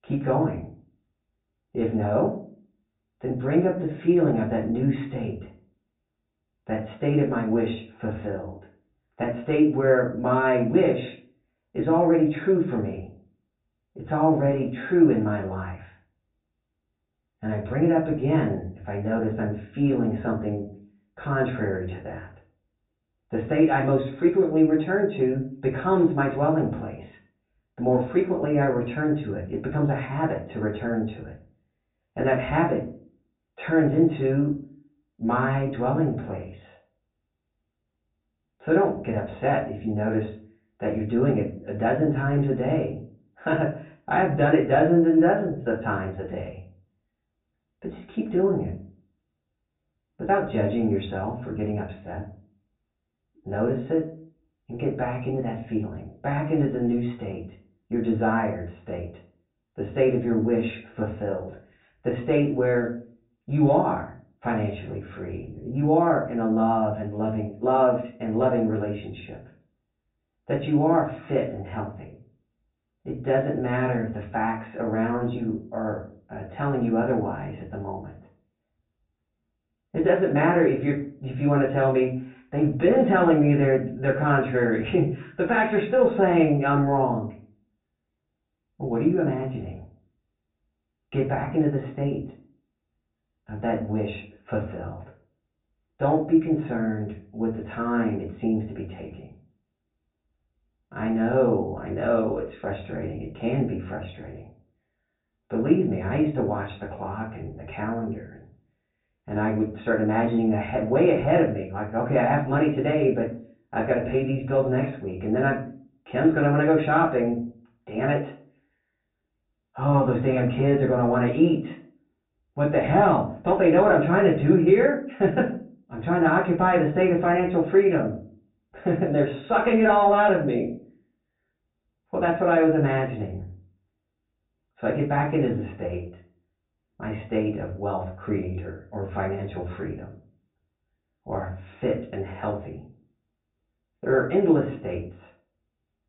keep going if no, then bring up the feeling of that new state, that state of my wish fulfilled, that state where my wish is already true for me. It's already true in my life. And I bring it up again if I notice I'm feeling something contrary to that. The state I most frequently return to becomes my dwelling place. The more frequently I return to it, it becomes a habit to return to it. And that habit turns into my dwelling place. So don't get upset if you notice that you're doing it a dozen times a day. I have done it dozens and dozens of times a day. But just keep doing it without judging yourself or getting upset. Notice it and get back into that feeling, back into the new state, your desired state, the state of your wish fulfilled the state where you are financially free you are in a love and loving loved and loving relationship that you are fit and healthy it doesn't matter if the facts around you are uh, telling you otherwise at the moment it doesn't matter if you if you want to tell me they've been telling me they're they're contrary the facts are still saying i'm wrong well, what are you imagining get back into the state of that wish fulfilled don't be concerned with the time it seems to be taking i know i know it's frustrating it can be frustrating believe me i used to watch the clock and the calendar and, and i would start imagining a he- way ahead of me like okay i have money today but i've got to pay these bills next week and then i've kim's gonna wanna go shopping damn it Oh, those damn kids are going to want to eat. What the hell? Don't they know what I'm trying to do here? I'm trying to occupy the state of financial freedom and they're sucking it all out of me. Well, that's what I was imagining. So I get back into the state, my state of wealth creator or financial freedom or fit and healthy. There are endless states